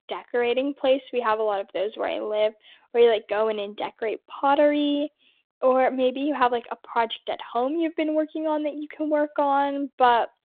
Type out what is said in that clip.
decorating place. We have a lot of those where I live where you like go in and decorate pottery or maybe you have like a project at home you've been working on that you can work on but